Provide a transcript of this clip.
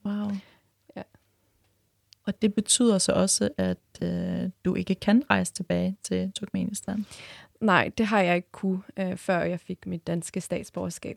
wow. Og det betyder så også, at øh, du ikke kan rejse tilbage til Turkmenistan. Nej, det har jeg ikke kunne, øh, før jeg fik mit danske